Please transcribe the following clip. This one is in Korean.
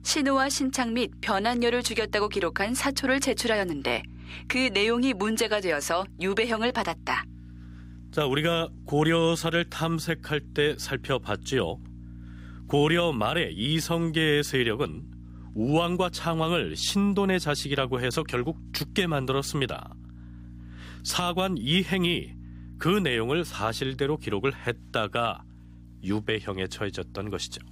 신우와 신창 및 변한녀를 죽였다고 기록한 사초를 제출하였는데 그 내용이 문제가 되어서 유배형을 받았다. 자 우리가 고려사를 탐색할 때 살펴봤지요. 고려 말의 이성계의 세력은 우왕과 창왕을 신돈의 자식이라고 해서 결국 죽게 만들었습니다. 사관 이행이 그 내용을 사실대로 기록을 했다가 유배형에 처해졌던 것이죠.